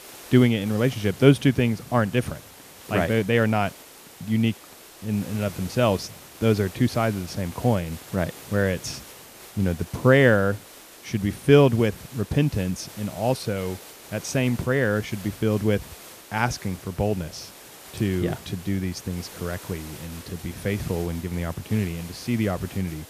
doing it in relationship. Those two things aren't different. Like right. they, they are not unique in and of themselves those are two sides of the same coin right where it's you know the prayer should be filled with repentance and also that same prayer should be filled with asking for boldness to yeah. to do these things correctly and to be faithful when given the opportunity and to see the opportunity